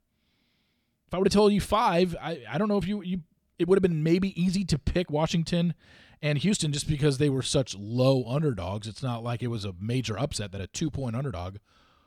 If I were to tell you five, I, I don't know if you you it would have been maybe easy to pick Washington and Houston just because they were such low underdogs. It's not like it was a major upset that a two point underdog